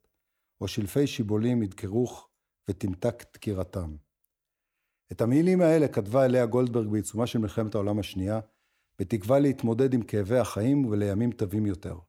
או שלפי שיבולים ידקרוך ותמתק דקירתם. את המילים האלה כתבה לאה גולדברג בעיצומה של מלחמת העולם השנייה, בתקווה להתמודד עם כאבי החיים ולימים טובים יותר.